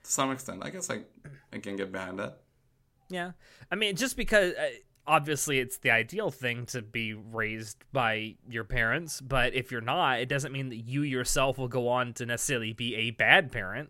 to some extent. I guess I, I can get behind that. Yeah. I mean, just because uh, obviously it's the ideal thing to be raised by your parents, but if you're not, it doesn't mean that you yourself will go on to necessarily be a bad parent.